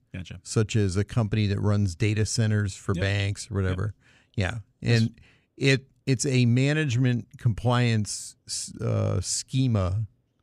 gotcha. such as a company that runs data centers for yep. banks or whatever. Yep. Yeah. And it, it's a management compliance uh, schema